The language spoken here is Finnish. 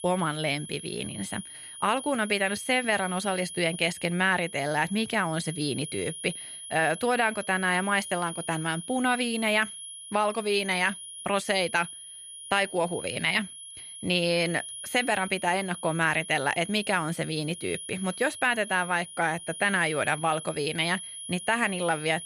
oman lempiviininsä. Alkuun on pitänyt sen verran osallistujien kesken määritellä, että mikä on se viinityyppi. Tuodaanko tänään ja maistellaanko tänään punaviinejä, valkoviinejä, roseita tai kuohuviineja. niin sen verran pitää ennakkoon määritellä, että mikä on se viinityyppi. Mutta jos päätetään vaikka, että tänään juodaan valkoviinejä, niin tähän